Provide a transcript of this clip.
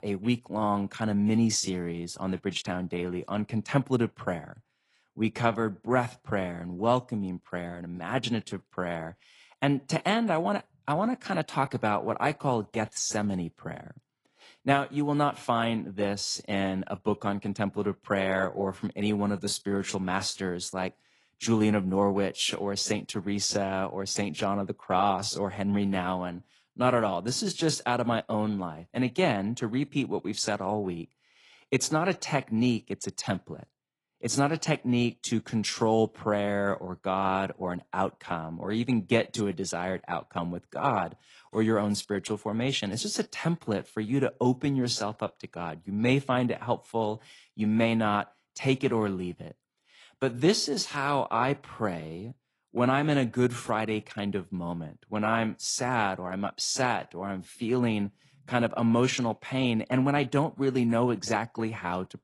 a week long kind of mini series on the Bridgetown Daily on contemplative prayer. We covered breath prayer and welcoming prayer and imaginative prayer. And to end, I want to, I want to kind of talk about what I call Gethsemane prayer. Now, you will not find this in a book on contemplative prayer or from any one of the spiritual masters like Julian of Norwich or St. Teresa or St. John of the Cross or Henry Nouwen. Not at all. This is just out of my own life. And again, to repeat what we've said all week, it's not a technique, it's a template. It's not a technique to control prayer or God or an outcome or even get to a desired outcome with God or your own spiritual formation. It's just a template for you to open yourself up to God. You may find it helpful, you may not take it or leave it. But this is how I pray when I'm in a Good Friday kind of moment, when I'm sad or I'm upset or I'm feeling kind of emotional pain and when I don't really know exactly how to